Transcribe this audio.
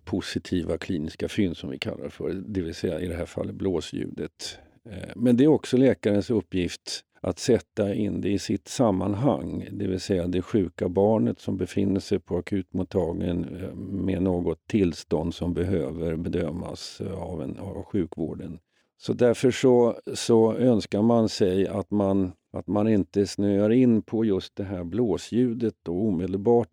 positiva kliniska fynd, som vi kallar för det för, det vill säga i det här fallet blåsljudet. Men det är också läkarens uppgift att sätta in det i sitt sammanhang, det vill säga det sjuka barnet som befinner sig på akutmottagningen med något tillstånd som behöver bedömas av, en, av sjukvården. Så därför så, så önskar man sig att man, att man inte snör in på just det här blåsljudet och omedelbart